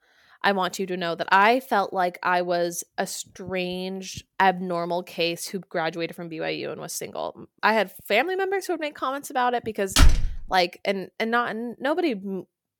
I want you to know that I felt like I was a strange, abnormal case who graduated from BYU and was single. I had family members who would make comments about it because. Like and and not and nobody